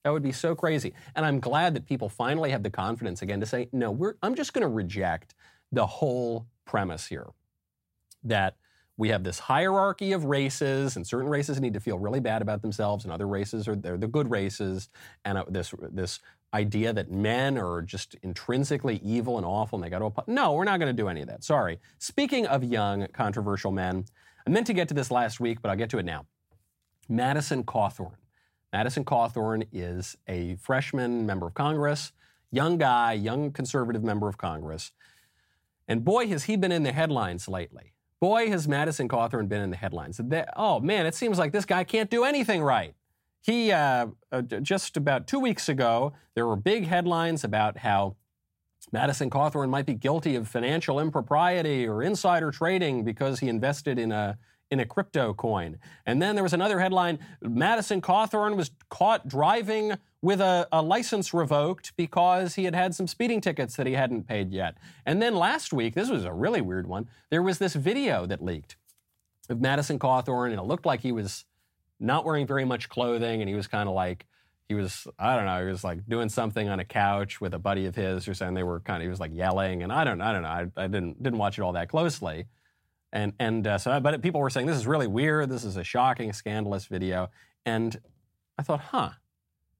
That would be so crazy. And I'm glad that people finally have the confidence again to say, "No, we're, I'm just going to reject the whole premise here—that we have this hierarchy of races, and certain races need to feel really bad about themselves, and other races are they're the good races—and this this idea that men are just intrinsically evil and awful, and they got to. No, we're not going to do any of that. Sorry. Speaking of young controversial men, I meant to get to this last week, but I'll get to it now. Madison Cawthorn. Madison Cawthorn is a freshman member of Congress. Young guy, young conservative member of Congress. And boy, has he been in the headlines lately! Boy, has Madison Cawthorn been in the headlines? Oh man, it seems like this guy can't do anything right. He uh, just about two weeks ago, there were big headlines about how Madison Cawthorne might be guilty of financial impropriety or insider trading because he invested in a. In a crypto coin. And then there was another headline Madison Cawthorn was caught driving with a, a license revoked because he had had some speeding tickets that he hadn't paid yet. And then last week, this was a really weird one, there was this video that leaked of Madison Cawthorn, and it looked like he was not wearing very much clothing, and he was kind of like, he was, I don't know, he was like doing something on a couch with a buddy of his or saying they were kind of, he was like yelling, and I don't, I don't know, I, I didn't, didn't watch it all that closely. And, and uh, so, but people were saying, this is really weird. This is a shocking, scandalous video. And I thought, huh,